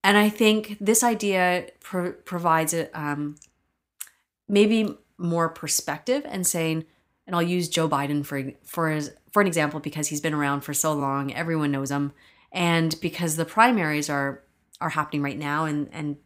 and I think this idea pro- provides it um, maybe more perspective, and saying, and I'll use Joe Biden for for his for an example because he's been around for so long everyone knows him and because the primaries are are happening right now and and